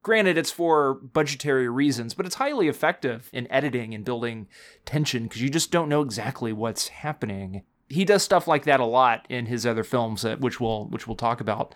Granted, it's for budgetary reasons, but it's highly effective in editing and building tension because you just don't know exactly what's happening. He does stuff like that a lot in his other films, that, which we'll which we'll talk about.